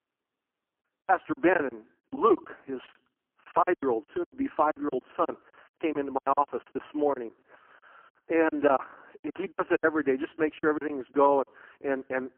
pastor ben and luke his five-year-old soon-to-be five-year-old son came into my office this morning and uh, he does it every day just to make sure everything is going and, and, and,